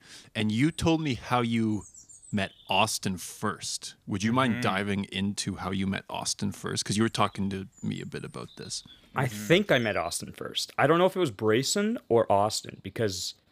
and you told me how you met Austin first. Would you mm-hmm. mind diving into how you met Austin first? Because you were talking to me a bit about this. I mm-hmm. think I met Austin first. I don't know if it was Brayson or Austin because.